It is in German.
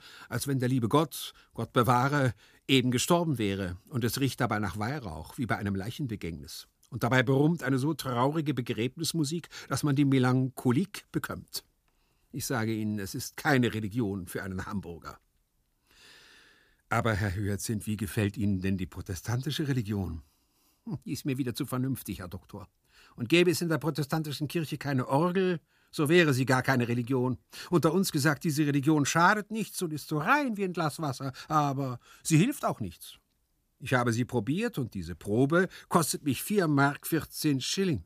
als wenn der liebe Gott, Gott bewahre, eben gestorben wäre. Und es riecht dabei nach Weihrauch, wie bei einem Leichenbegängnis. Und dabei beruhmt eine so traurige Begräbnismusik, dass man die Melancholik bekommt. Ich sage Ihnen, es ist keine Religion für einen Hamburger. Aber, Herr sind wie gefällt Ihnen denn die protestantische Religion? Die ist mir wieder zu vernünftig, Herr Doktor. Und gäbe es in der protestantischen Kirche keine Orgel... »So wäre sie gar keine Religion. Unter uns gesagt, diese Religion schadet nichts und ist so rein wie ein Glas Wasser. Aber sie hilft auch nichts. Ich habe sie probiert, und diese Probe kostet mich vier Mark vierzehn Schilling.«